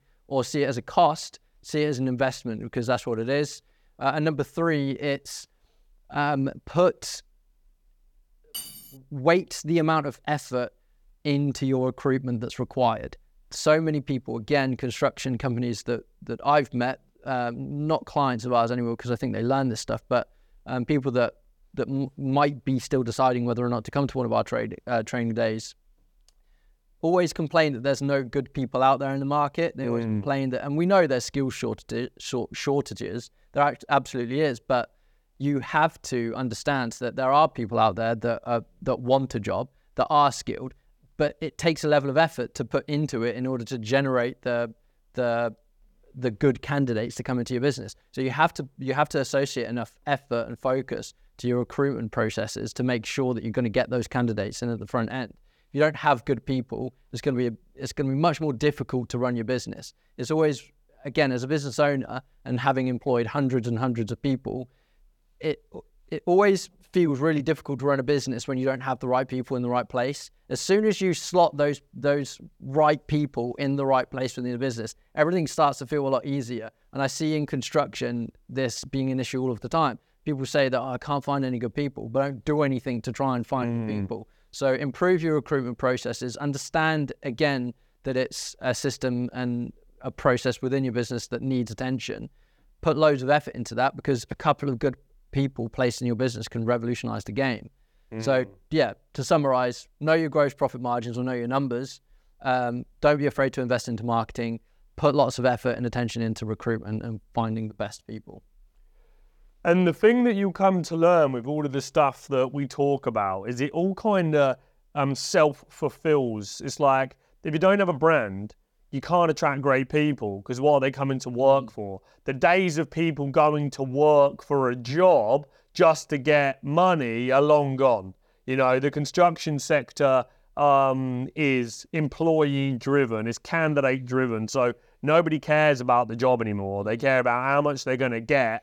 or see it as a cost, see it as an investment because that's what it is. Uh, and number three, it's um, put weight the amount of effort into your recruitment that's required. So many people, again, construction companies that that I've met, um, not clients of ours anymore, because I think they learn this stuff, but um, people that that m- might be still deciding whether or not to come to one of our tra- uh, training days, always complain that there's no good people out there in the market. They always mm. complain that, and we know there's skill shortage, short, shortages, there actually absolutely is, but... You have to understand that there are people out there that, are, that want a job, that are skilled, but it takes a level of effort to put into it in order to generate the, the, the good candidates to come into your business. So you have, to, you have to associate enough effort and focus to your recruitment processes to make sure that you're going to get those candidates in at the front end. If you don't have good people, it's going to be, a, it's going to be much more difficult to run your business. It's always, again, as a business owner and having employed hundreds and hundreds of people, it, it always feels really difficult to run a business when you don't have the right people in the right place. As soon as you slot those, those right people in the right place within the business, everything starts to feel a lot easier. And I see in construction this being an issue all of the time. People say that oh, I can't find any good people, but I don't do anything to try and find mm. people. So improve your recruitment processes. Understand, again, that it's a system and a process within your business that needs attention. Put loads of effort into that because a couple of good People placed in your business can revolutionize the game. Mm. So, yeah, to summarize, know your gross profit margins or know your numbers. Um, don't be afraid to invest into marketing. Put lots of effort and attention into recruitment and, and finding the best people. And the thing that you come to learn with all of the stuff that we talk about is it all kind of um, self fulfills. It's like if you don't have a brand, you can't attract great people because what are they coming to work for the days of people going to work for a job just to get money are long gone you know the construction sector um, is employee driven is candidate driven so nobody cares about the job anymore they care about how much they're going to get